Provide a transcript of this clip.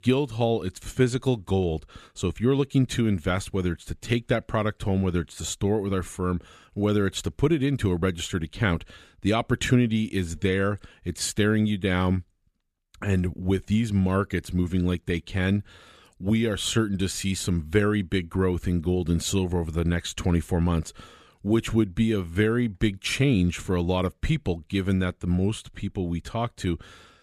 Guildhall, it's physical gold. So if you're looking to invest, whether it's to take that product home, whether it's to store it with our firm, whether it's to put it into a registered account, the opportunity is there. It's staring you down. And with these markets moving like they can, we are certain to see some very big growth in gold and silver over the next 24 months. Which would be a very big change for a lot of people, given that the most people we talk to,